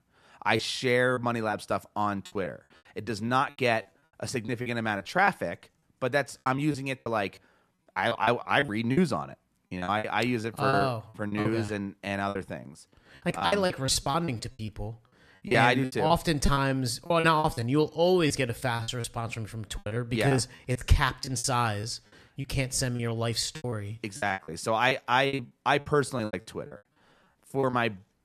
I share Money Lab stuff on Twitter. It does not get a significant amount of traffic, but that's I'm using it to like, I I, I read news on it. You know, I, I use it for oh, for news okay. and, and other things. Like um, I like responding to people. Yeah, and I do too. Oftentimes, or not often, you'll always get a faster response from, from Twitter because yeah. it's capped in size. You can't send me your life story exactly. So I I I personally like Twitter for my